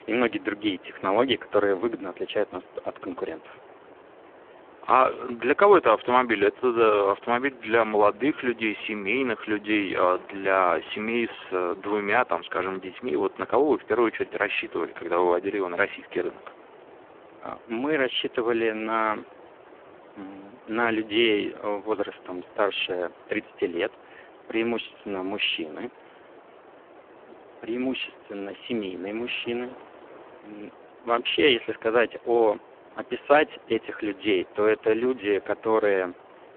и многие другие технологии, которые выгодно отличают нас от конкурентов. А для кого это автомобиль? Это автомобиль для молодых людей, семейных людей, для семей с двумя, там, скажем, детьми. Вот на кого вы в первую очередь рассчитывали, когда вы водили его на российский рынок? Мы рассчитывали на, на людей возрастом старше 30 лет преимущественно мужчины, преимущественно семейные мужчины. Вообще, если сказать о описать этих людей, то это люди, которые